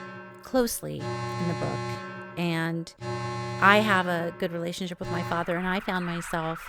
closely in the book and i have a good relationship with my father and i found myself